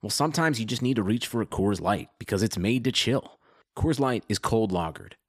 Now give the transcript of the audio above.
Well, sometimes you just need to reach for a Coors Light because it's made to chill. Coors Light is cold lagered,